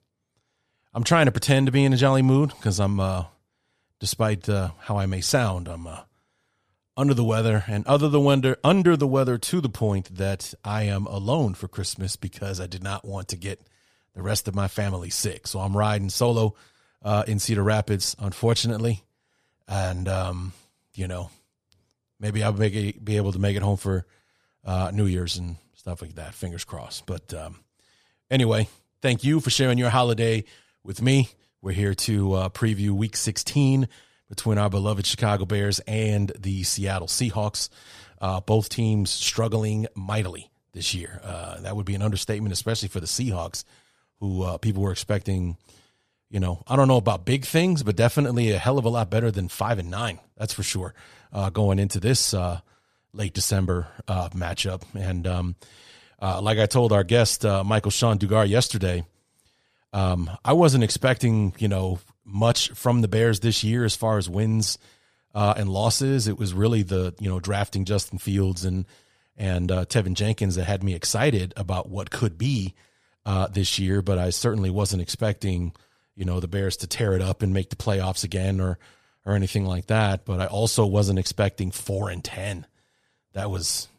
i'm trying to pretend to be in a jolly mood because i'm uh, despite uh, how i may sound i'm uh, under the weather and under the wonder under the weather to the point that i am alone for christmas because i did not want to get the rest of my family sick so i'm riding solo uh, in cedar rapids unfortunately and um, you know Maybe I'll make it, be able to make it home for uh, New Year's and stuff like that. Fingers crossed. But um, anyway, thank you for sharing your holiday with me. We're here to uh, preview week 16 between our beloved Chicago Bears and the Seattle Seahawks. Uh, both teams struggling mightily this year. Uh, that would be an understatement, especially for the Seahawks, who uh, people were expecting. You know, I don't know about big things, but definitely a hell of a lot better than five and nine. That's for sure, uh, going into this uh, late December uh, matchup. And um, uh, like I told our guest uh, Michael Sean Dugar yesterday, um, I wasn't expecting you know much from the Bears this year as far as wins uh, and losses. It was really the you know drafting Justin Fields and and uh, Tevin Jenkins that had me excited about what could be uh, this year. But I certainly wasn't expecting you know the bears to tear it up and make the playoffs again or, or anything like that but i also wasn't expecting four and ten that was